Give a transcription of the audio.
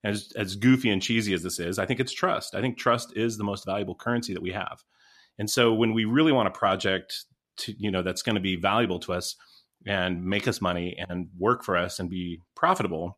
As, as goofy and cheesy as this is, I think it's trust. I think trust is the most valuable currency that we have. And so when we really want a project, to, you know, that's going to be valuable to us and make us money and work for us and be profitable,